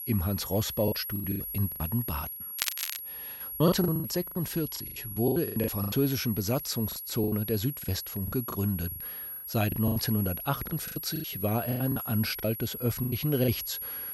im Hans-Rossbaut-Studio in Baden-Baden. 1946 wurde in der französischen Besatzungszone der Südwestfunk gegründet. Seit 1948 war er eine Anstalt des öffentlichen Rechts